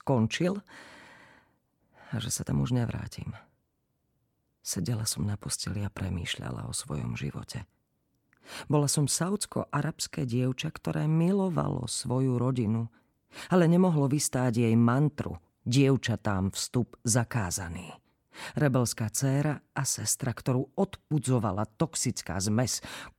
a že sa tam už nevrátim. Sedela som na posteli a premýšľala o svojom živote. Bola som saudsko-arabské dievča, ktoré milovalo svoju rodinu, ale nemohlo vystáť jej mantru dievčatám vstup zakázaný. Rebelská céra a sestra, ktorú odpudzovala toxická zmes